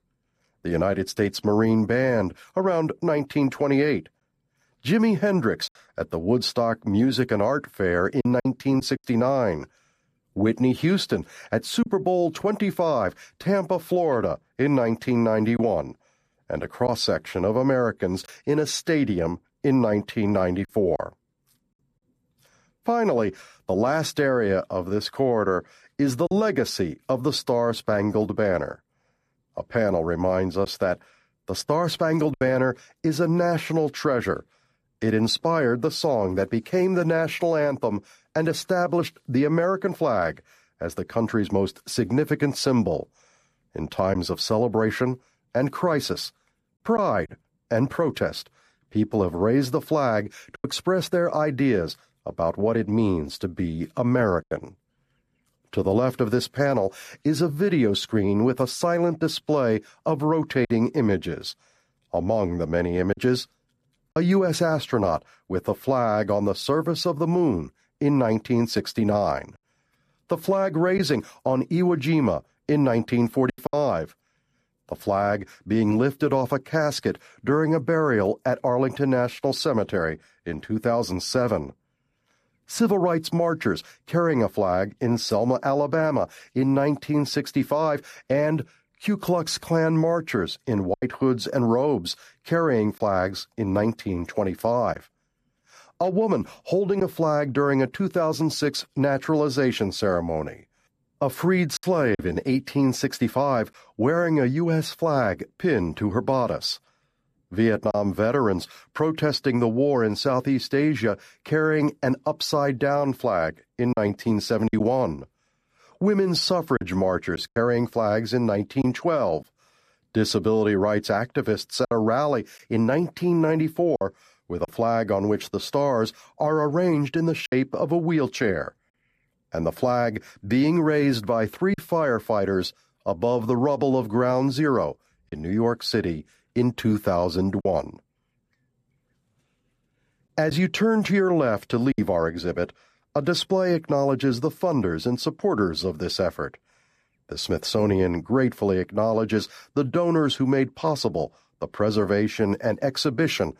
The United States Marine Band around 1928. Jimi Hendrix at the Woodstock Music and Art Fair in 1969. Whitney Houston at Super Bowl 25 Tampa Florida in 1991. And a cross section of Americans in a stadium in 1994. Finally, the last area of this corridor is the legacy of the Star Spangled Banner. A panel reminds us that the Star Spangled Banner is a national treasure. It inspired the song that became the national anthem and established the American flag as the country's most significant symbol. In times of celebration and crisis, Pride and protest. People have raised the flag to express their ideas about what it means to be American. To the left of this panel is a video screen with a silent display of rotating images. Among the many images, a U.S. astronaut with the flag on the surface of the moon in 1969, the flag raising on Iwo Jima in 1945, a flag being lifted off a casket during a burial at Arlington National Cemetery in 2007. Civil rights marchers carrying a flag in Selma, Alabama in 1965, and Ku Klux Klan marchers in white hoods and robes carrying flags in 1925. A woman holding a flag during a 2006 naturalization ceremony. A freed slave in 1865 wearing a U.S. flag pinned to her bodice. Vietnam veterans protesting the war in Southeast Asia carrying an upside down flag in 1971. Women's suffrage marchers carrying flags in 1912. Disability rights activists at a rally in 1994 with a flag on which the stars are arranged in the shape of a wheelchair. And the flag being raised by three firefighters above the rubble of ground zero in New York City in 2001. As you turn to your left to leave our exhibit, a display acknowledges the funders and supporters of this effort. The Smithsonian gratefully acknowledges the donors who made possible the preservation and exhibition